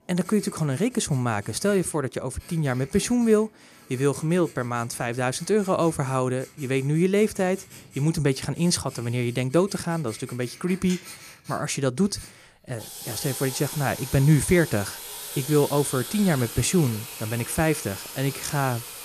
En dan kun je natuurlijk gewoon een rekensom maken. Stel je voor dat je over tien jaar met pensioen wil. Je wil gemiddeld per maand 5000 euro overhouden. Je weet nu je leeftijd. Je moet een beetje gaan inschatten wanneer je denkt dood te gaan. Dat is natuurlijk een beetje creepy. Maar als je dat doet, eh, ja, stel je voor dat je zegt van nou. Ik ben nu 40. Ik wil over tien jaar met pensioen, dan ben ik vijftig en ik ga